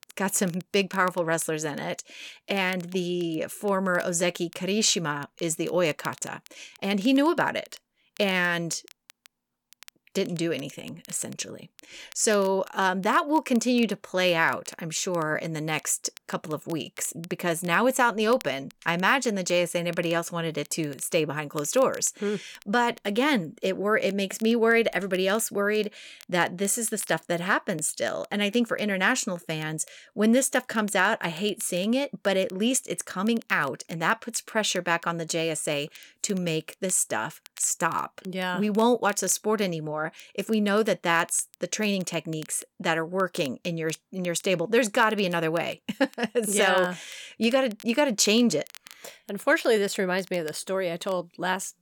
got some big powerful wrestlers in it and the former Ozeki Karishima is the oyakata and he knew about it and didn't do anything essentially. So um, that will continue to play out, I'm sure, in the next couple of weeks because now it's out in the open. I imagine the JSA and everybody else wanted it to stay behind closed doors. Hmm. But again, it were it makes me worried, everybody else worried, that this is the stuff that happens still. And I think for international fans, when this stuff comes out, I hate seeing it, but at least it's coming out and that puts pressure back on the JSA to make this stuff stop. Yeah. We won't watch the sport anymore. If we know that that's the training techniques that are working in your, in your stable, there's gotta be another way. so yeah. you gotta, you gotta change it. Unfortunately, this reminds me of the story I told last